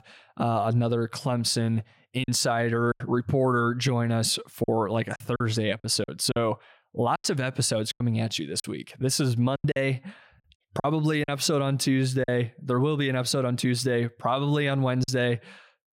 uh, another Clemson insider reporter join us for like a Thursday episode. So lots of episodes coming at you this week. This is Monday, probably an episode on Tuesday. There will be an episode on Tuesday, probably on Wednesday,